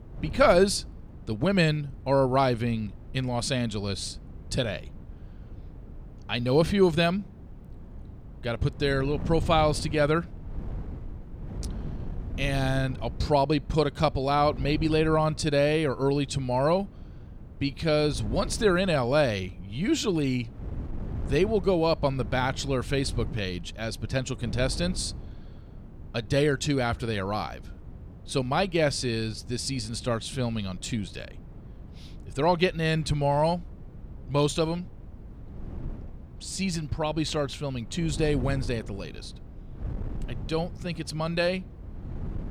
because the women are arriving in Los Angeles today. I know a few of them, got to put their little profiles together. And I'll probably put a couple out maybe later on today or early tomorrow because once they're in LA, usually they will go up on the Bachelor Facebook page as potential contestants a day or two after they arrive. So my guess is this season starts filming on Tuesday. If they're all getting in tomorrow, most of them, season probably starts filming Tuesday, Wednesday at the latest. I don't think it's Monday.